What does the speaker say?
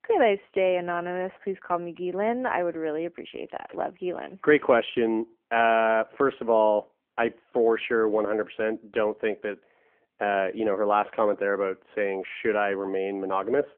could i stay anonymous please call me gelyn i would really appreciate that love gelyn great question uh, first of all i for sure 100% don't think that uh, you know her last comment there about saying should i remain monogamous